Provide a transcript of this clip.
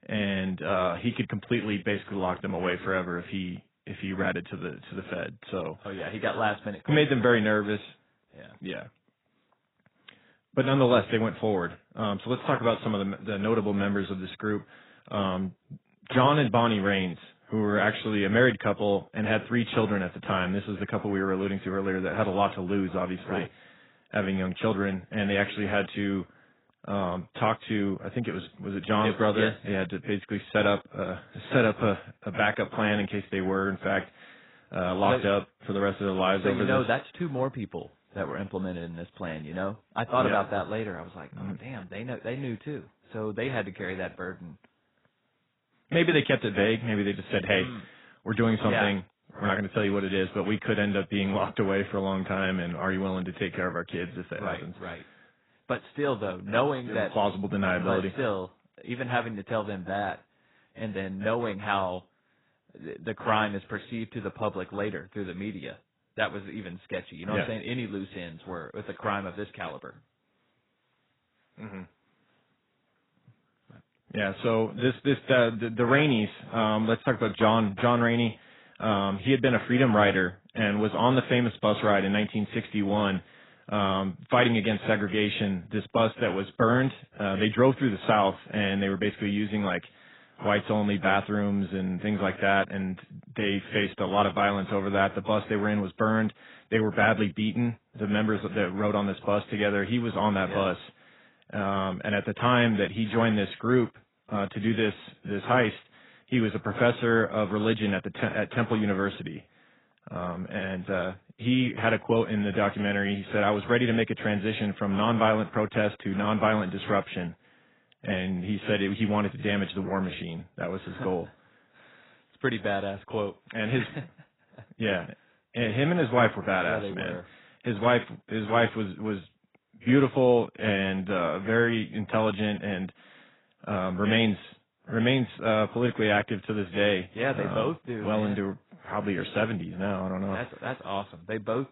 and uh, he could completely basically lock them away forever if he if he ratted to the to the Fed. So oh yeah, he got last minute. He made them very nervous. Yeah, yeah. But nonetheless, they went forward. Um, so let's talk about some of the the notable members of this group. Um, john and bonnie raines who were actually a married couple and had three children at the time this is the couple we were alluding to earlier that had a lot to lose obviously right. having young children and they actually had to um, talk to i think it was was it john's brother it, yes. they had to basically set up, a, set up a, a backup plan in case they were in fact uh, locked so, up for the rest of their lives so over you know this. that's two more people that were implemented in this plan you know i thought yep. about that later i was like oh mm. damn they know, they knew too so they had to carry that burden Maybe they kept it vague. Maybe they just said, hey, mm. we're doing something. Yeah. We're not going to tell you what it is, but we could end up being locked away for a long time. And are you willing to take care of our kids if that right, happens? Right. But still, though, knowing Give that plausible deniability, but still, even having to tell them that, and then knowing how th- the crime is perceived to the public later through the media, that was even sketchy. You know what yeah. I'm saying? Any loose ends were with a crime of this caliber. Mm hmm. Yeah, so this, this, the, the Rainies, um, let's talk about John. John Rainey, um, he had been a freedom rider and was on the famous bus ride in 1961 um, fighting against segregation. This bus that was burned, uh, they drove through the South and they were basically using like whites only bathrooms and things like that. And they faced a lot of violence over that. The bus they were in was burned. They were badly beaten. The members that rode on this bus together, he was on that yeah. bus. Um, and at the time that he joined this group, uh, to do this, this heist, he was a professor of religion at the, te- at Temple University. Um, and, uh, he had a quote in the documentary. He said, I was ready to make a transition from nonviolent protest to nonviolent disruption. And he said it, he wanted to damage the war machine. That was his goal. it's a pretty badass quote. And his, yeah, and him and his wife were badass, yeah, man. Were. His wife, his wife was, was. Beautiful and uh, very intelligent, and um, remains remains uh, politically active to this day. Yeah, they uh, both do. Uh, well man. into probably your seventies now. I don't know. That's that's awesome. They both